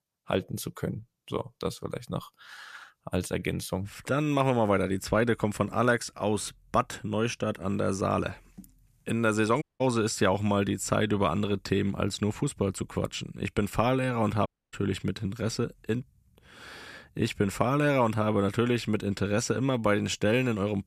Halten zu können. So, das vielleicht noch als Ergänzung. Dann machen wir mal weiter. Die zweite kommt von Alex aus Bad Neustadt an der Saale. In der Saisonpause ist ja auch mal die Zeit, über andere Themen als nur Fußball zu quatschen. Ich bin Fahrlehrer und habe natürlich mit Interesse in ich bin Fahrlehrer und habe natürlich mit Interesse immer bei den Stellen in eurem